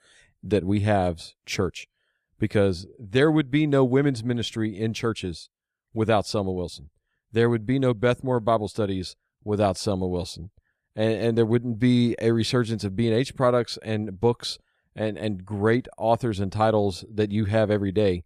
that we have, church, because there would be no women's ministry in churches without Selma Wilson. There would be no Bethmore Bible studies without Selma Wilson, and, and there wouldn't be a resurgence of b and h products and books and, and great authors and titles that you have every day.